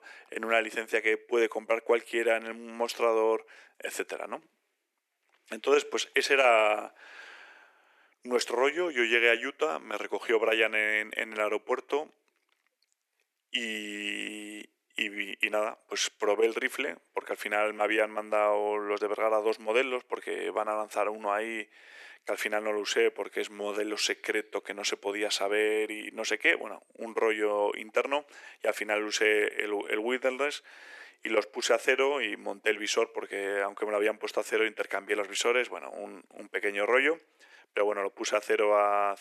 en una licencia que puede comprar cualquiera en el mostrador, etc. ¿no? Entonces, pues ese era nuestro rollo. Yo llegué a Utah, me recogió Brian en, en el aeropuerto y... Y, y nada, pues probé el rifle porque al final me habían mandado los de Vergara dos modelos. Porque van a lanzar uno ahí que al final no lo usé porque es modelo secreto que no se podía saber y no sé qué. Bueno, un rollo interno y al final usé el, el Witherless y los puse a cero y monté el visor porque, aunque me lo habían puesto a cero, intercambié los visores. Bueno, un, un pequeño rollo, pero bueno, lo puse a cero a